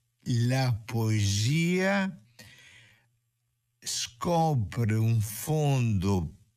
la poesia scopre un fondo